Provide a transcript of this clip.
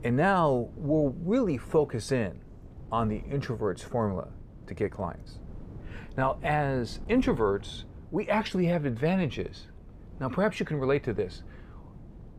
And now we'll really focus in on the introvert's formula to get clients. Now, as introverts, we actually have advantages. Now, perhaps you can relate to this.